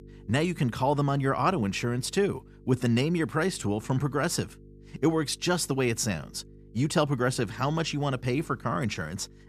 Now you can call them on your auto insurance too with the Name Your Price tool from Progressive. It works just the way it sounds. You tell Progressive how much you want to pay for car insurance,